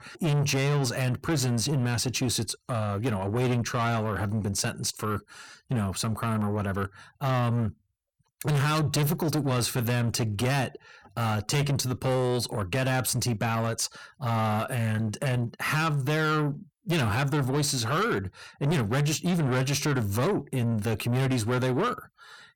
in jails and prisons in Massachusetts, uh, you know, awaiting trial or having been sentenced for, you know, some crime or whatever. Um, and how difficult it was for them to get uh, taken to the polls or get absentee ballots uh, and and have their you know have their voices heard and you know regist- even register to vote in the communities where they were